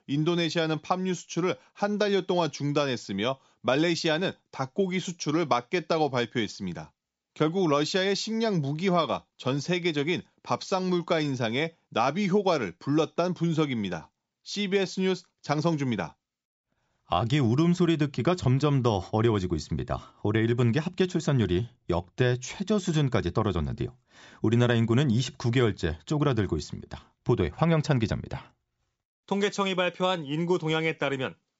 인도네시아는 팜류 수출을 한 달여 동안 중단했으며 말레이시아는 닭고기 수출을 막겠다고 발표했습니다. 결국 러시아의 식량 무기화가 전 세계적인 밥상 물가 인상의 나비 효과를 불렀다는 분석입니다. CBS 뉴스 장성주입니다. 아기 울음소리 듣기가 점점 더 어려워지고 있습니다. 올해 1분기 합계 출산율이 역대 최저 수준까지 떨어졌는데요. 우리나라 인구는 29개월째 쪼그라들고 있습니다. 보도에 황영찬 기자입니다. 통계청이 발표한 인구 동향에 따르면